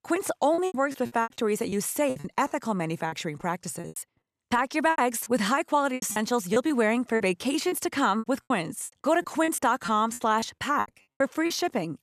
Quince only works with factories that use safe and ethical manufacturing practices. Pack your bags with high-quality essentials you'll be wearing for vacations to come with Quince. Go to quince.com/pack for free shipping